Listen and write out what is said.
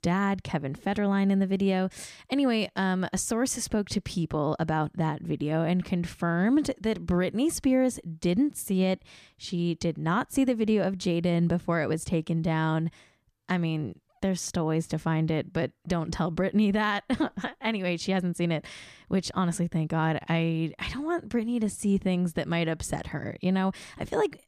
dad, Kevin Federline, in the video. Anyway, um, a source spoke to people about that video and confirmed that Britney Spears didn't see it. She did not see the video of Jaden before it was taken down. I mean, there's stories to find it but don't tell brittany that anyway she hasn't seen it which honestly thank god i i don't want brittany to see things that might upset her you know i feel